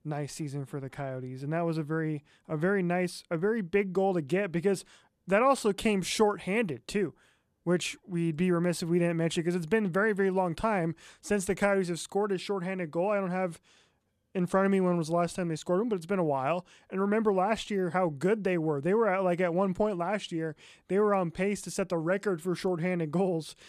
nice season for the Coyotes. and that was a very a very nice a very big goal to get because that also came shorthanded too. Which we'd be remiss if we didn't mention because it's been a very, very long time since the Coyotes have scored a shorthanded goal. I don't have in front of me when was the last time they scored one, but it's been a while. And remember last year how good they were. They were at like at one point last year, they were on pace to set the record for shorthanded goals